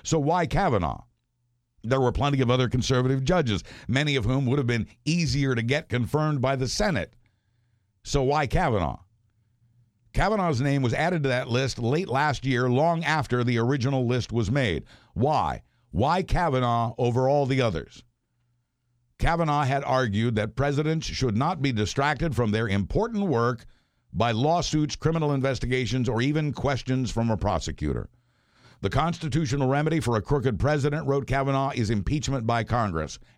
So why Kavanaugh? There were plenty of other conservative judges, many of whom would have been easier to get confirmed by the Senate. So why Kavanaugh? Kavanaugh's name was added to that list late last year, long after the original list was made. Why? Why Kavanaugh over all the others? Kavanaugh had argued that presidents should not be distracted from their important work by lawsuits, criminal investigations, or even questions from a prosecutor. The constitutional remedy for a crooked president, wrote Kavanaugh, is impeachment by Congress,